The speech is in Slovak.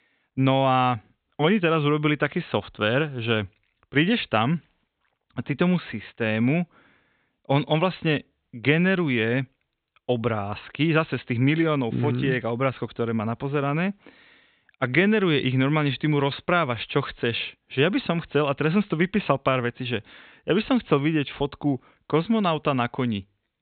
No a oni teraz urobili taký software, že prídeš tam a ty tomu systému, on vlastne generuje obrázky, zase z tých miliónov fotiek a obrázkov, ktoré má napozerané, a generuje ich normálne, že ty mu rozprávaš, čo chceš. Že Ja by som chcel, a teraz som si tu vypísal pár vecí, že ja by som chcel vidieť fotku kozmonauta na koni